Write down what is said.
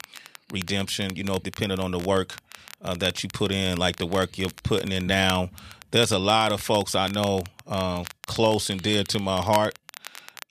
redemption you know dependent on the work uh, that you put in, like the work you're putting in now. There's a lot of folks I know, uh, close and dear to my heart,